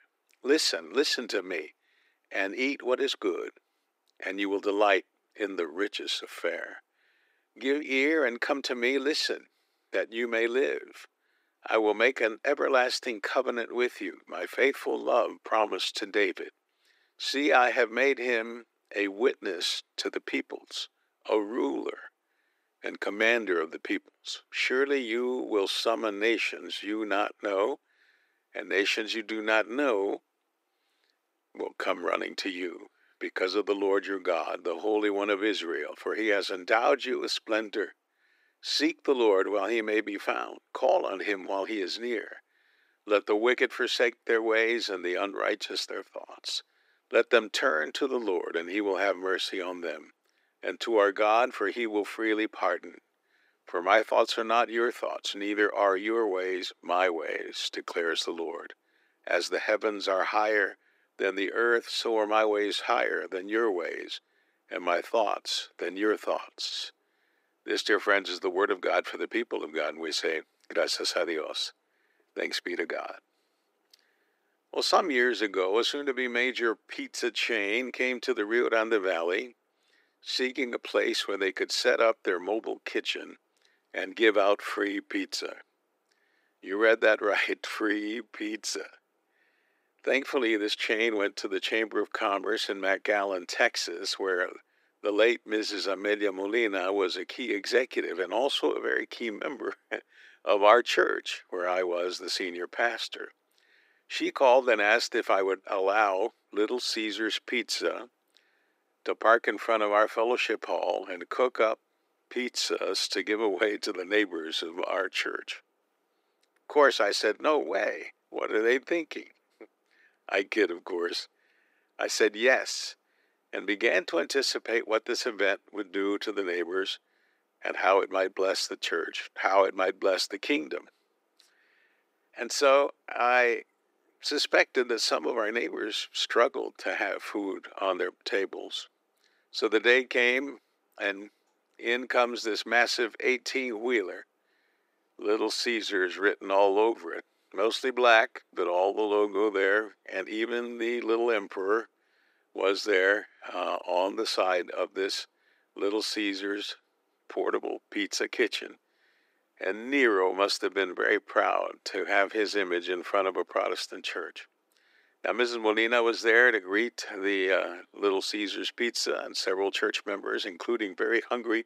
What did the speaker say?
Listen, listen to me, and eat what is good, and you will delight in the richest affair give ear and come to me listen that you may live i will make an everlasting covenant with you my faithful love promised to david see i have made him a witness to the peoples a ruler and commander of the peoples. surely you will summon nations you not know and nations you do not know will come running to you. Because of the Lord your God, the Holy One of Israel, for he has endowed you with splendor. Seek the Lord while he may be found, call on him while he is near. Let the wicked forsake their ways, and the unrighteous their thoughts. Let them turn to the Lord, and he will have mercy on them, and to our God, for he will freely pardon. For my thoughts are not your thoughts, neither are your ways my ways, declares the Lord. As the heavens are higher, than the earth, so are my ways higher than your ways, and my thoughts than your thoughts. This, dear friends, is the word of God for the people of God, and we say, Gracias a Dios. Thanks be to God. Well, some years ago, a soon to be major pizza chain came to the Rio Grande Valley seeking a place where they could set up their mobile kitchen and give out free pizza. You read that right free pizza. Thankfully this chain went to the Chamber of Commerce in McAllen Texas where the late Mrs Amelia Molina was a key executive and also a very key member of our church where I was the senior pastor she called and asked if i would allow little caesar's pizza to park in front of our fellowship hall and cook up pizzas to give away to the neighbors of our church of course i said no way what are they thinking I kid, of course. I said yes, and began to anticipate what this event would do to the neighbors and how it might bless the church, how it might bless the kingdom. And so I suspected that some of our neighbors struggled to have food on their tables. So the day came, and in comes this massive 18 wheeler, Little Caesar is written all over it. Mostly black, but all the logo there. And even the little emperor was there uh, on the side of this Little Caesar's portable pizza kitchen. And Nero must have been very proud to have his image in front of a Protestant church. Now, Mrs. Molina was there to greet the uh, Little Caesar's pizza and several church members, including very hungry